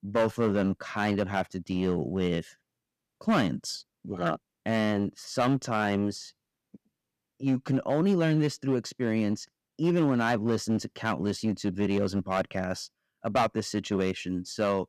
both of them kind of have to deal with clients, wow. and sometimes you can only learn this through experience. Even when I've listened to countless YouTube videos and podcasts about this situation, so